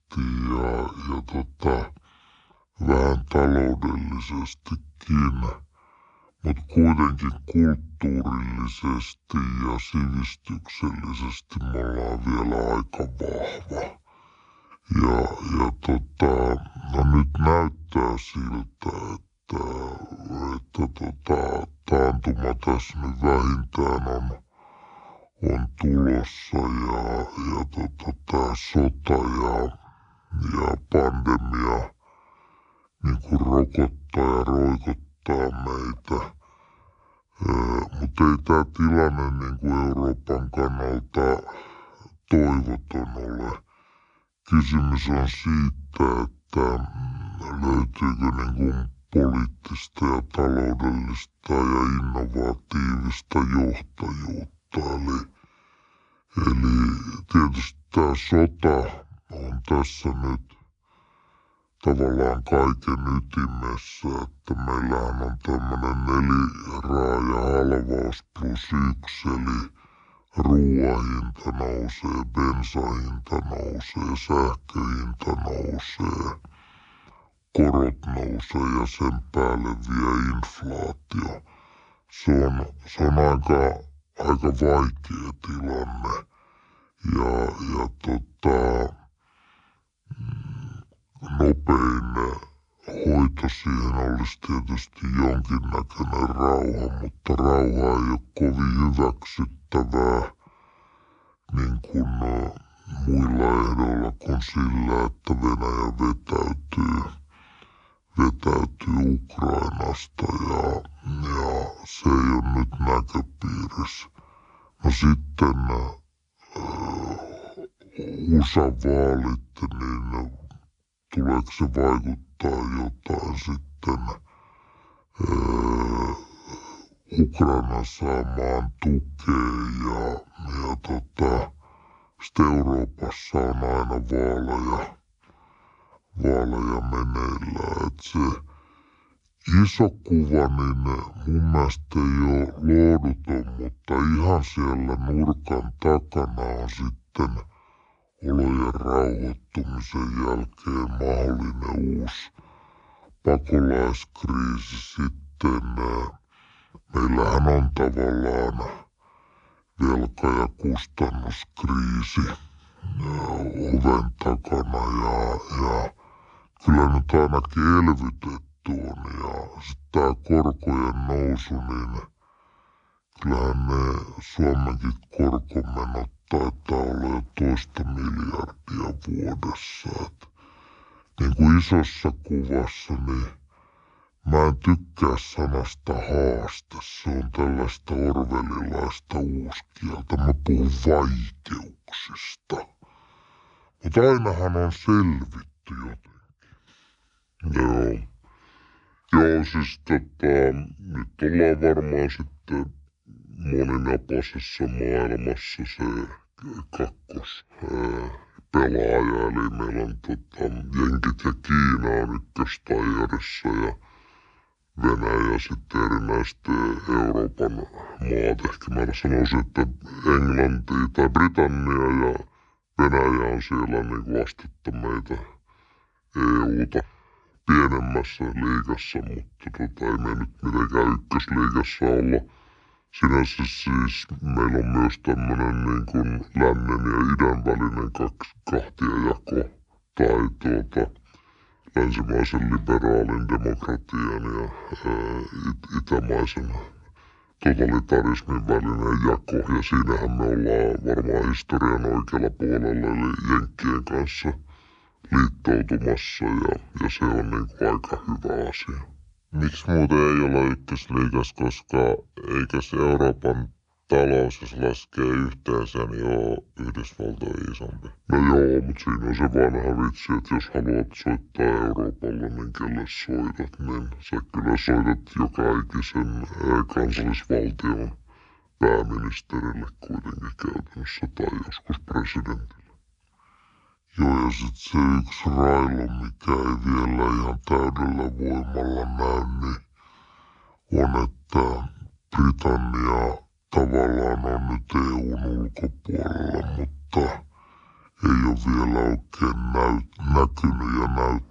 ja, ja tota, vähän taloudellisestikin, mutta kuitenkin kulttuurillisesti ja sivistyksellisesti me ollaan vielä aika vahva. Ja, ja tota, no nyt näyttää siltä, että, että tota, taantuma tässä nyt vähintään on, on tulossa ja, ja tota, tämä sota ja, ja pandemia niin kuin rokottaa ja roikottaa meitä. Mutta ei tämä tilanne niin kuin Euroopan kannalta toivoton ole. Kysymys on siitä, että löytyykö niin kuin poliittista ja taloudellista ja innovatiivista johtajuutta. Eli, eli tietysti tämä sota on tässä nyt. Tavallaan kaiken ytimessä, että meillähän on tämmöinen neliraaja halvaus plus yksi, eli ruoahinta nousee, bensahinta nousee, sähköhinta nousee, korot nousee ja sen päälle vielä inflaatio. Se on, se on aika, aika vaikea tilanne ja, ja tota, nopein hoito siihen olisi tietysti jonkinnäköinen rauha, mutta rauha ei ole kovin hyväksyttävää niin kuin muilla ehdoilla kuin sillä, että Venäjä vetäytyy vetäytyy Ukrainasta ja, ja se ei ole nyt näköpiirissä. No sitten ö, USA-vaalit, niin tuleeko se vaikuttaa jotain sitten ö, Ukraina saamaan tukea ja, ja tota, sitten Euroopassa on aina vaaleja, vaaleja meneillään. Et se iso kuva, niin mun mielestä ei ole looduton, mutta ihan siellä nurkan takana on sitten olojen rauhoittumisen jälkeen mahdollinen uusi pakolaiskriisi sitten. Meillähän on tavallaan velka- ja kustannuskriisi oven takana ja, ja kyllä nyt ainakin elvytetty on. Ja sitten tämä korkojen nousu, niin kyllähän ne Suomenkin korkomenot taitaa olla jo toista miljardia vuodessa. Et, niin kuin isossa kuvassa, niin Mä en tykkää sanasta haaste. Se on tällaista orvelilaista uuskialta. Mä puhun vaikeuksista. Mutta ainahan on selvitty jotenkin. Joo. Joo, siis tota, nyt ollaan varmaan sitten moninapaisessa maailmassa se kakkos ää, pelaaja, eli meillä on tota, Jenkit ja Kiina on ykköstajoudessa ja Venäjä sitten erinäistä Euroopan maat. Ehkä mä sanoisin, että Englanti tai Britannia ja Venäjä on siellä niin kuin astetta meitä EUta pienemmässä liikassa, mutta tota, ei me nyt mitenkään ykkösliikassa olla. Sinänsä siis, siis meillä on myös tämmöinen niin lännen ja idän välinen kahtiajako tai tuota, Länsimaisen liberaalin demokratian ja it- itämaisen totalitarismin välinen jako, ja siinähän me ollaan varmaan historian oikealla puolella, eli Jenkkien kanssa liittoutumassa, ja, ja se on niin kuin aika hyvä asia. Miksi muuten ei olla ykkösliikas, koska eikös Euroopan talous, jos laskee yhteen sen, niin ole Yhdysvaltojen isompi? No joo, mutta siinä on se vanha vitsi, että jos haluat soittaa Euroopalle, niin kelle soitat, niin sä kyllä soitat joka ikisen kansallisvaltion pääministerille kuitenkin käytännössä, tai joskus presidentille. Joo ja sitten se yksi railo, mikä ei vielä ihan täydellä voimalla näy, niin on, että Britannia tavallaan on nyt EUn ulkopuolella, mutta ei ole vielä oikein näy- näkynyt ja